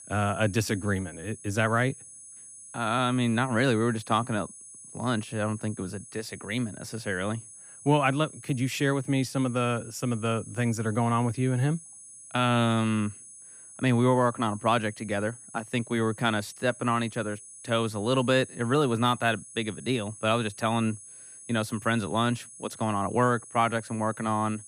uh, a disagreement. Is that right? Uh, I mean, not really. We were just talking at lunch. I don't think it was a disagreement necessarily. Well, I'd love. Could you share with me some of the some of the things that are going on with you and him? Um. I mean, we were working on a project together. I think we were kind of stepping on each other's toes a little bit. It really was not that big of a deal, but I was just telling, you know, some friends at lunch what's going on at work, projects I'm working on,